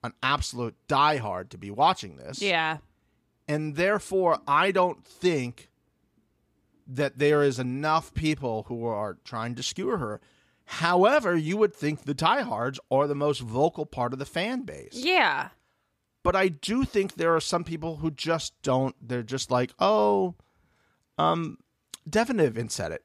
an absolute diehard to be watching this yeah and therefore i don't think that there is enough people who are trying to skewer her However, you would think the diehards are the most vocal part of the fan base. Yeah, but I do think there are some people who just don't. They're just like, oh, um, even said it.